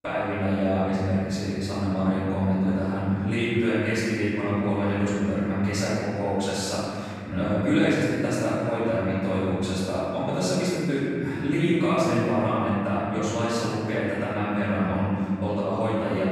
päivinä ja esimerkiksi Sanna Marin kommentoi tähän liittyen keskiviikkona puolueen eduskuntaryhmän kesäkokouksessa. Yleisesti tästä hoitajamitoituksesta, onko tässä pistetty liikaa sen varaan, että jos laissa lukee, että tämän verran on oltava hoitajia